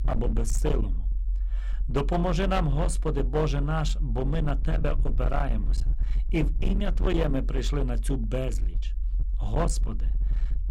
або безсилому. Допоможи нам, Господи, Боже наш, бо ми на Тебе опираємося, і в ім'я Твоє ми прийшли на цю безліч. Господи,